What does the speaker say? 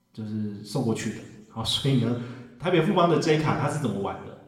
就是送过去的。好，所以呢，台北富邦的 J 卡它是怎么玩的